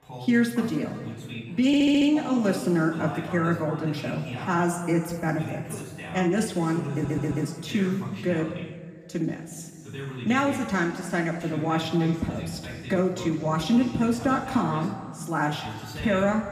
here's the deal being a listener of the kara golden show has its benefits and this one is too good to miss now is the time to sign up for the washington post go to washingtonpost.com slash kara